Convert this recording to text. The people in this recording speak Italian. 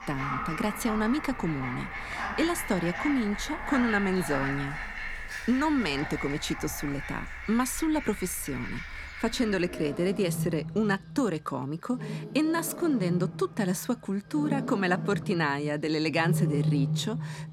grazie a un'amica comune e la storia comincia con una menzogna. Non mente come cito sull'età, ma sulla professione, facendole credere di essere un attore comico e nascondendo tutta la sua cultura come la portinaia dell'eleganza del riccio